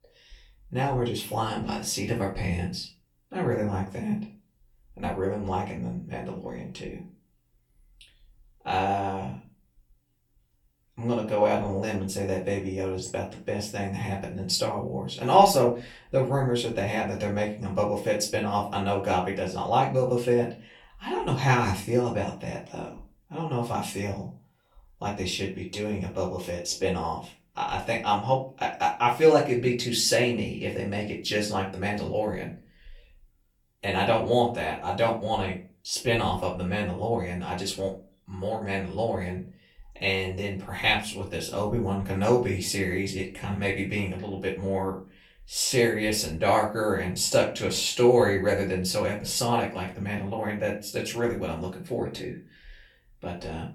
now we're just flying by the seat of our pants. I really like that. And I really am liking The Mandalorian, too. Uh. I'm gonna go out on a limb and say that Baby Yoda is about the best thing that happened in Star Wars. And also, the rumors that they have that they're making a Boba Fett off. I know Gobby does not like Boba Fett. I don't know how I feel about that though. I don't know if I feel like they should be doing a Boba Fett spinoff. I think I'm hope I I feel like it'd be too samey if they make it just like The Mandalorian. And I don't want that. I don't want a spinoff of The Mandalorian. I just want more Mandalorian. And then perhaps with this Obi Wan Kenobi series, it kind of maybe being a little bit more serious and darker and stuck to a story rather than so episodic like the Mandalorian. That's that's really what I'm looking forward to. But